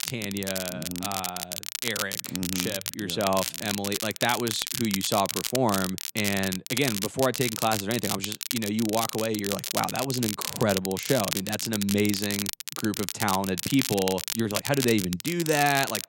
Tanya, mm-hmm. uh, Eric mm-hmm. Chip yourself, yep. Emily like that was who you saw perform and again before I taken classes or anything I was just you know you walk away you're like wow that was an incredible show I mean that's an amazing group of talented people you're like how do they even do that like